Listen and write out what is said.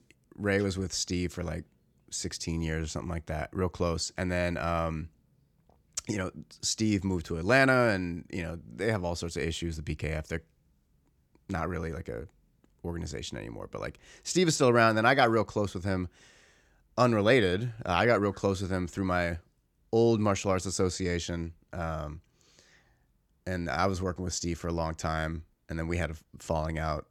Ray was with Steve for like sixteen years or something like that, real close. And then um you know Steve moved to Atlanta, and you know they have all sorts of issues. The BKF, they're not really like a organization anymore, but like Steve is still around. Then I got real close with him. Unrelated, uh, I got real close with him through my old martial arts association, Um, and I was working with Steve for a long time. And then we had a falling out.